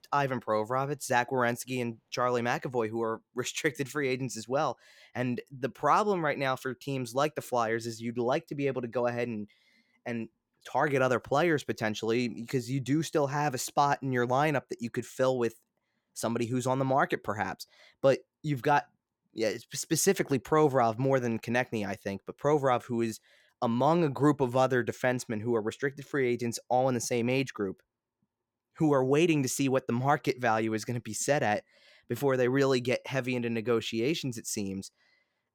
Ivan Provorov. It's Zach Warensky and Charlie McAvoy who are restricted free agents as well. And the problem right now for teams like the Flyers is you'd like to be able to go ahead and and target other players potentially because you do still have a spot in your lineup that you could fill with. Somebody who's on the market, perhaps, but you've got, yeah, specifically Provorov more than Konechny, I think, but Provorov, who is among a group of other defensemen who are restricted free agents, all in the same age group, who are waiting to see what the market value is going to be set at before they really get heavy into negotiations, it seems,